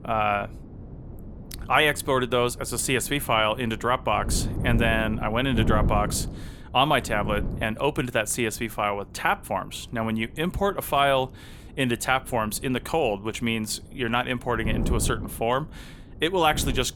i exported those as a csv file into dropbox and then i went into dropbox on my tablet and opened that csv file with tap forms now when you import a file into tap forms in the cold which means you're not importing it into a certain form it will actually just